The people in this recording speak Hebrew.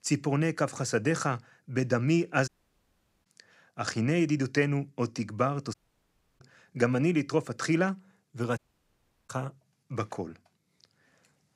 ציפורני כף חסדיך, בדמי אז אך הנה ידידותנו עוד תגבר, תוסיף גם אני לטרוף התחילה, ורציתי לך.